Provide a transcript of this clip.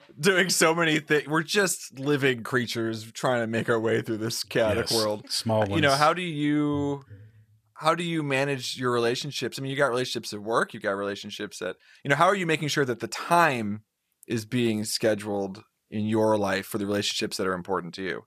doing so many things. We're just living creatures trying to make our way through this chaotic yes, world. Small, you ones. know. How do you, how do you manage your relationships? I mean, you got relationships at work. You got relationships that you know. How are you making sure that the time is being scheduled in your life for the relationships that are important to you?